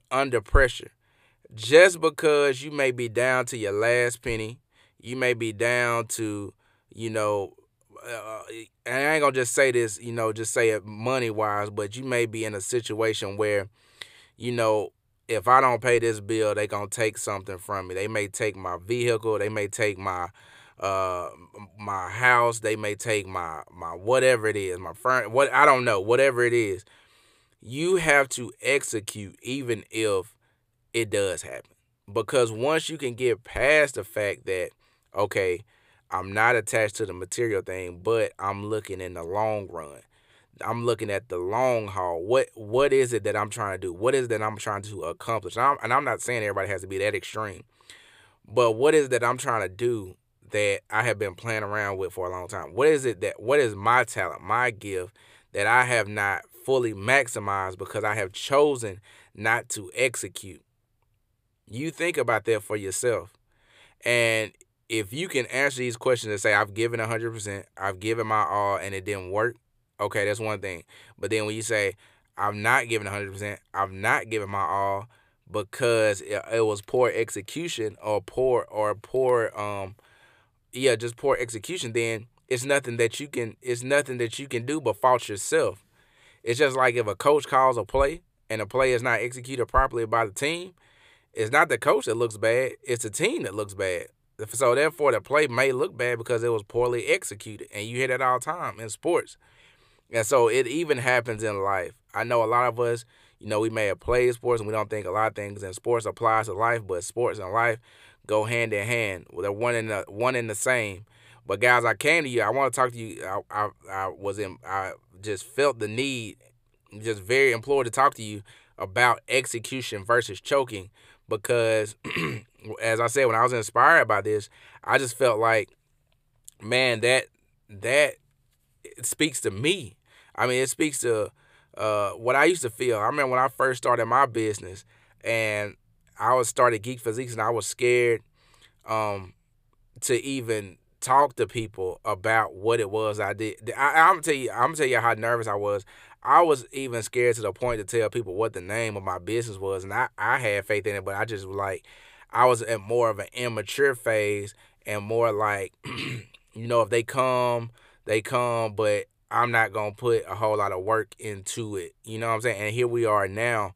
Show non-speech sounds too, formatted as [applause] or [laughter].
under pressure just because you may be down to your last penny you may be down to you know uh, and i ain't gonna just say this you know just say it money wise but you may be in a situation where you know if I don't pay this bill, they gonna take something from me. They may take my vehicle, they may take my uh my house, they may take my my whatever it is, my friend, what I don't know, whatever it is. You have to execute even if it does happen. Because once you can get past the fact that, okay, I'm not attached to the material thing, but I'm looking in the long run. I'm looking at the long haul. What What is it that I'm trying to do? What is it that I'm trying to accomplish? And I'm, and I'm not saying everybody has to be that extreme, but what is it that I'm trying to do that I have been playing around with for a long time? What is it that, what is my talent, my gift that I have not fully maximized because I have chosen not to execute? You think about that for yourself. And if you can answer these questions and say, I've given 100%, I've given my all, and it didn't work. Okay, that's one thing. But then when you say I'm not giving hundred percent, I'm not giving my all because it was poor execution or poor or poor um yeah just poor execution. Then it's nothing that you can it's nothing that you can do but fault yourself. It's just like if a coach calls a play and a play is not executed properly by the team, it's not the coach that looks bad. It's the team that looks bad. So therefore, the play may look bad because it was poorly executed, and you hear that all the time in sports. And so it even happens in life. I know a lot of us, you know, we may have played sports, and we don't think a lot of things and sports applies to life. But sports and life go hand in hand. Well, they're one in the one in the same. But guys, I came to you. I want to talk to you. I I, I was in. I just felt the need, just very implored to talk to you about execution versus choking, because [clears throat] as I said, when I was inspired by this, I just felt like, man, that that it speaks to me i mean it speaks to uh, what i used to feel i remember when i first started my business and i was started geek Physiques, and i was scared um, to even talk to people about what it was i did I, i'm going to tell you i'm going to tell you how nervous i was i was even scared to the point to tell people what the name of my business was and i, I had faith in it but i just like i was at more of an immature phase and more like [clears throat] you know if they come they come, but I'm not gonna put a whole lot of work into it. You know what I'm saying? And here we are now,